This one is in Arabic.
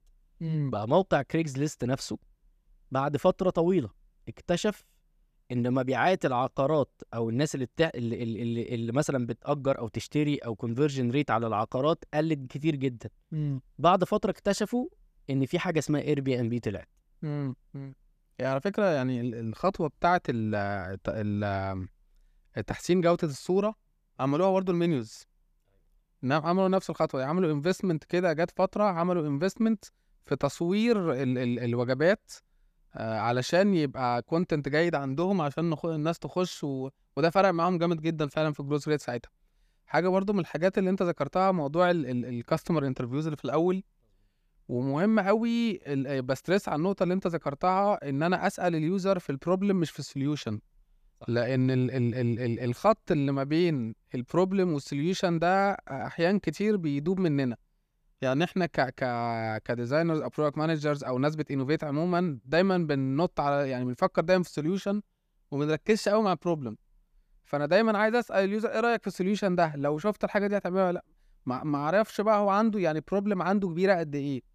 بقى موقع كريجز ليست نفسه بعد فتره طويله اكتشف ان مبيعات العقارات او الناس اللي اللي, اللي, اللي اللي مثلا بتاجر او تشتري او كونفرجن ريت على العقارات قلت كتير جدا بعد فتره اكتشفوا ان في حاجه اسمها اير بي ان بي طلعت على فكره يعني الخطوه بتاعه تحسين جوده الصوره عملوها برضه المينيوز عملوا نفس الخطوه دي عملوا انفستمنت كده جات فتره عملوا انفستمنت في تصوير ال ال الوجبات علشان يبقى كونتنت جيد عندهم عشان الناس تخش و وده فرق معاهم جامد جدا فعلا في الجروس ساعتها حاجه برضه من الحاجات اللي انت ذكرتها موضوع الكاستمر interviews اللي في الاول ومهم قوي بستريس على النقطه اللي انت ذكرتها ان انا اسال اليوزر في البروبلم مش في السوليوشن لان الـ الـ الـ الخط اللي ما بين البروبلم والسوليوشن ده احيان كتير بيدوب مننا يعني احنا ك ك كديزاينرز او Product Managers او ناس Innovate عموما دايما بننط على يعني بنفكر دايما في السوليوشن وما قوي مع البروبلم فانا دايما عايز اسال اليوزر ايه رايك في السوليوشن ده لو شفت الحاجه دي هتعملها لا ما اعرفش بقى هو عنده يعني بروبلم عنده كبيره قد